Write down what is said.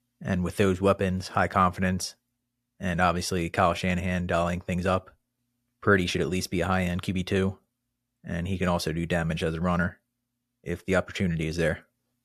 And with those weapons, high confidence, and obviously Kyle Shanahan dialing things up, Purdy should at least be a high-end QB2, and he can also do damage as a runner, if the opportunity is there.